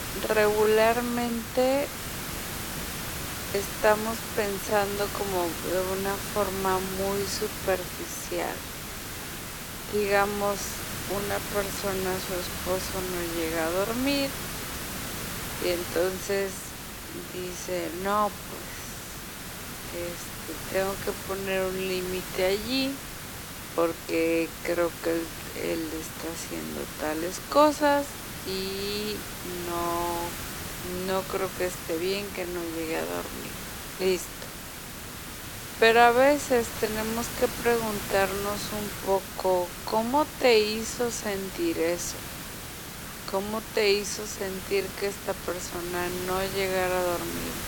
regularmente estamos pensando como de una forma muy superficial digamos una persona a su esposo no llega a dormir y entonces dice no pues este tengo que poner un límite allí porque creo que él, él está haciendo tales cosas y no, no creo que esté bien que no llegue a dormir listo pero a veces tenemos que preguntarnos un poco cómo te hizo sentir eso ¿Cómo te hizo sentir que esta persona no llegara a dormir?